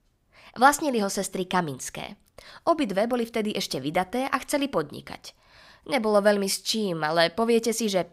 Vlastnili ho sestry Kaminské. Obidve boli vtedy ešte vydaté a chceli podnikať. Nebolo veľmi s čím, ale poviete si, že